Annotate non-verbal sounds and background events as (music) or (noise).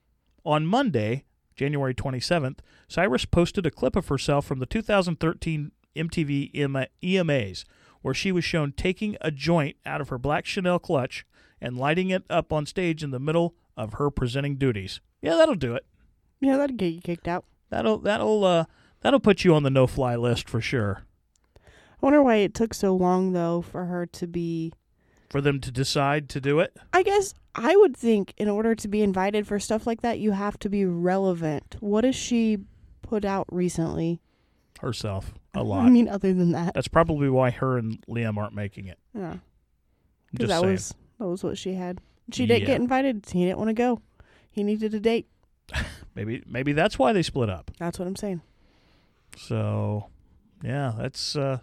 On Monday, January 27th, Cyrus posted a clip of herself from the 2013 MTV EMA- EMA's where she was shown taking a joint out of her black Chanel clutch. And lighting it up on stage in the middle of her presenting duties. Yeah, that'll do it. Yeah, that'll get you kicked out. That'll that'll uh that'll put you on the no fly list for sure. I wonder why it took so long though for her to be. For them to decide to do it. I guess I would think in order to be invited for stuff like that, you have to be relevant. What has she put out recently? Herself a lot. I mean, other than that. That's probably why her and Liam aren't making it. Yeah, I'm just that was what she had. She didn't yeah. get invited. He didn't want to go. He needed a date. (laughs) maybe maybe that's why they split up. That's what I'm saying. So, yeah, that's uh,